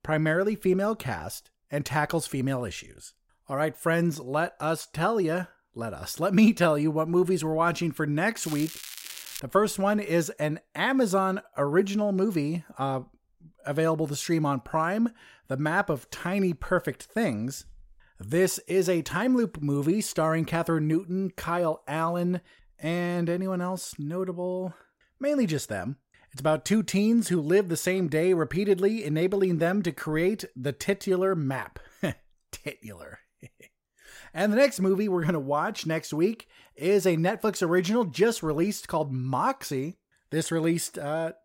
primarily female cast and tackles female issues? All right, friends, let us tell you, let us, let me tell you what movies we're watching for next week. The first one is an Amazon original movie uh, available to stream on Prime, The Map of Tiny Perfect Things. This is a Time Loop movie starring Catherine Newton, Kyle Allen, and anyone else notable? Mainly just them. It's about two teens who live the same day repeatedly, enabling them to create the titular map. titular. And the next movie we're going to watch next week is a Netflix original just released called Moxie. This released,